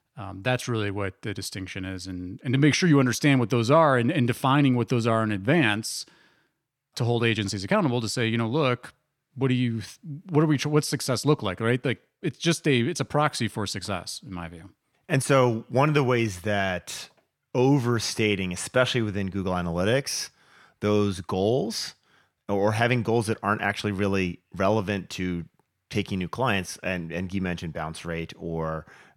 um, that's really what the distinction is and, and to make sure you understand what those are and, and defining what those are in advance to hold agencies accountable to say you know look what do you what are we what's success look like right like it's just a it's a proxy for success in my view and so one of the ways that overstating especially within google analytics those goals, or having goals that aren't actually really relevant to taking new clients, and and you mentioned bounce rate or